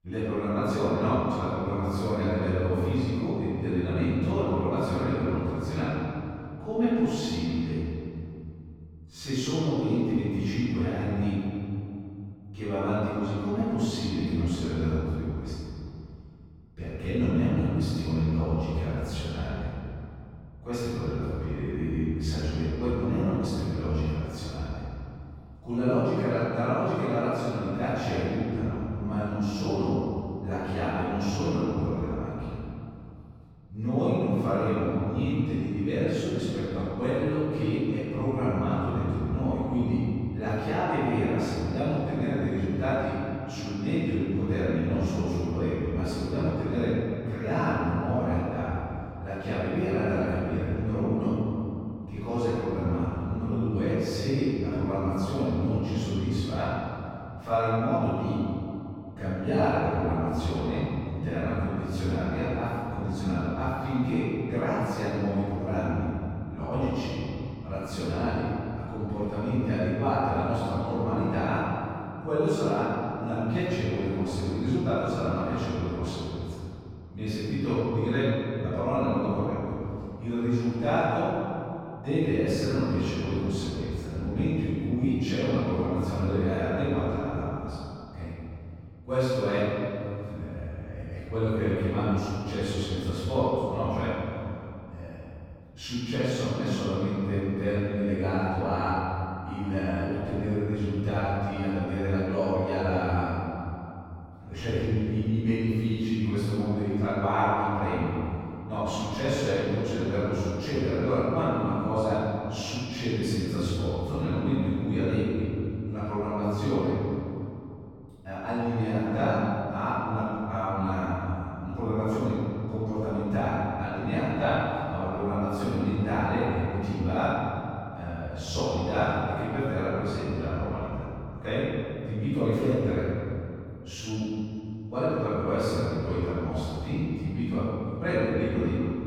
La programmazione, no? C'è la programmazione a livello fisico, quindi di allenamento, la programmazione a livello nutrizionale. Com'è possibile, se sono 20-25 anni che va avanti così, com'è possibile che non si renda conto di questo? Perché non è una questione logica razionale. Questo è quello da capire il messaggio vero: non è una questione logica razionale. La logica, la logica e la razionalità ci aiutano, ma non sono la chiave, non sono il motore della macchina. Noi non faremo niente di diverso rispetto a quello che è programmato dentro di noi. Quindi la chiave vera, se vogliamo ottenere dei risultati sul medio e lungo termine, non solo sul breve, ma se vogliamo ottenere, creare una nuova realtà, la chiave vera è andare a capire, numero uno, Che cosa è programmato? Numero due, se la programmazione non ci soddisfa, fare in modo di cambiare la programmazione interna, condizionarla, affinché, grazie a nuovi programmi logici, razionali, a comportamenti adeguati alla nostra normalità, quello sarà una piacevole conseguenza. Il risultato sarà una piacevole conseguenza. Mi hai sentito dire la parola nel modo corretto. Il risultato deve essere una piacevole conseguenza nel momento in cui c'è una programmazione adeguata alla base. Okay? Questo è, eh, è quello che ho chiamato successo senza sforzo. No? Cioè, eh, successo non è solamente un termine legato all'ottenere risultati, ad avere la gloria, la, i, i, i benefici di questo mondo, i traguardi, i premi no successo è voce del verbo succedere allora quando una cosa succede senza sforzo nel momento in cui adegui una programmazione allineata a una, a una, a una programmazione comportamentale allineata a una programmazione mentale emotiva eh, solida e che per te rappresenti la normalità ok ti invito a riflettere su quali potrebbero essere dei tuoi termostati ti invito a prendere il libro di,